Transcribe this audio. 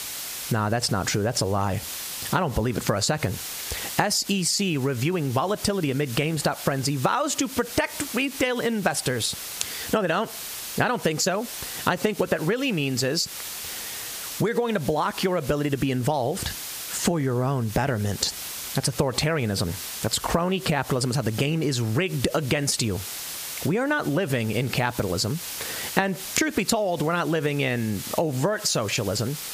No, nah, that's not true. That's a lie. I don't believe it for a second. SEC reviewing volatility amid GameStop frenzy vows to protect retail investors. No they don't. I don't think so. I think what that really means is we're going to block your ability to be involved for your own betterment that's authoritarianism that's crony capitalism is how the game is rigged against you we are not living in capitalism and truth be told we're not living in overt socialism